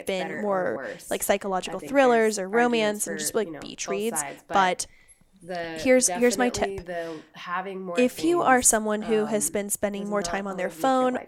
been more like psychological thrillers or romance and just like beach reads. But here's here's my tip. If you are someone who has been spending more time on their phone